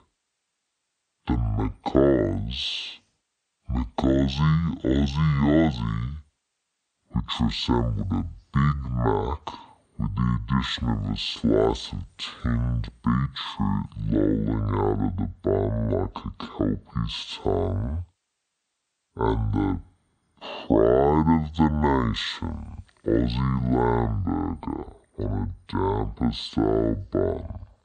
The McCoz, McCozzy Aussie Aussie, which resembled a Big Mac with the addition of a slice of tinned beetroot lolling out of the bun like a Kelpie's tongue, and the Pride of the Nation Aussie Lamb on a damper-style bun.